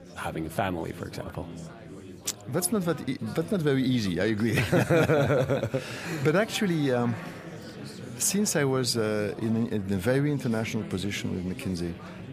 having a family, for example. That's not, that e- that's not very easy, I agree. Yeah. but actually, um, since I was uh, in, in a very international position with McKinsey, uh,